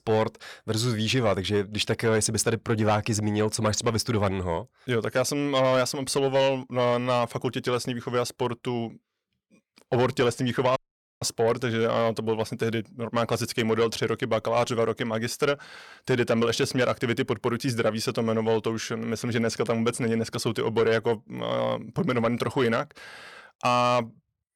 versus výživa, takže když tak, jestli bys tady pro diváky zmínil, co máš třeba vystudovaného? Jo, tak já jsem, já jsem absolvoval na, na fakultě tělesné výchovy a sportu obor tělesný výchova a sport, takže a to byl vlastně tehdy normální klasický model, tři roky bakalář, dva roky magistr, tehdy tam byl ještě směr aktivity podporující zdraví, se to jmenovalo, to už myslím, že dneska tam vůbec není, dneska jsou ty obory jako trochu jinak. A